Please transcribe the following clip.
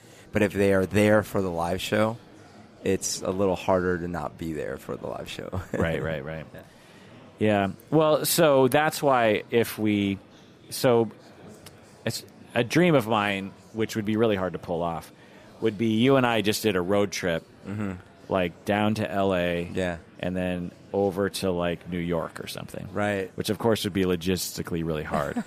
But if they are there for the live show, it's a little harder to not be there for the live show. Right. Right. Right. yeah. Yeah. Well, so that's why if we, so it's a dream of mine, which would be really hard to pull off, would be you and I just did a road trip Mm -hmm. like down to LA. Yeah. And then over to like New York or something. Right. Which, of course, would be logistically really hard.